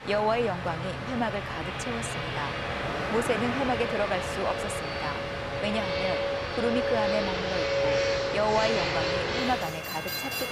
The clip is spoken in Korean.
여호와의 영광이 회막을 가득 채웠습니다. 모세는 회막에 들어갈 수 없었습니다. 왜냐하면 구름이 그 안에 머물러 있고 여호와의 영광이 회막 안에 가득 찼기